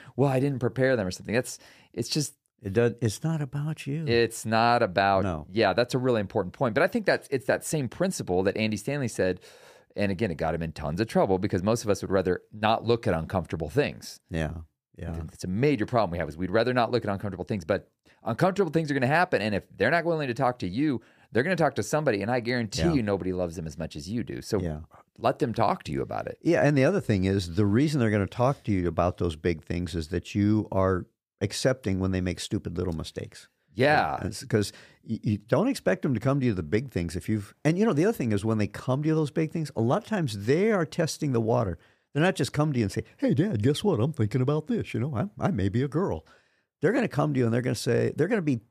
Well, I didn't prepare them or something. That's it's just it does. It's not about you. It's not about no. Yeah, that's a really important point. But I think that's it's that same principle that Andy Stanley said. And again it got him in tons of trouble because most of us would rather not look at uncomfortable things. Yeah. Yeah. It's a major problem we have is we'd rather not look at uncomfortable things, but uncomfortable things are going to happen and if they're not willing to talk to you, they're going to talk to somebody and I guarantee yeah. you nobody loves them as much as you do. So yeah. let them talk to you about it. Yeah, and the other thing is the reason they're going to talk to you about those big things is that you are accepting when they make stupid little mistakes. Yeah. Because you, you don't expect them to come to you the big things if you've, and you know, the other thing is when they come to you, those big things, a lot of times they are testing the water. They're not just come to you and say, Hey dad, guess what? I'm thinking about this. You know, I, I may be a girl. They're going to come to you and they're going to say, they're going to be